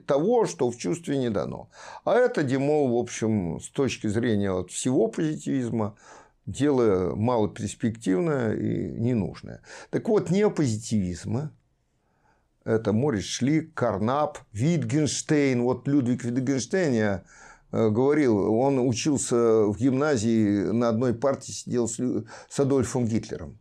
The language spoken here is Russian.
того, что в чувстве не дано. А это Димов, в общем, с точки зрения вот, всего позитивизма дело малоперспективное и ненужное. Так вот, неопозитивизма – это море шли Карнап, Витгенштейн, вот Людвиг Витгенштейн, я говорил, он учился в гимназии, на одной партии сидел с Адольфом Гитлером,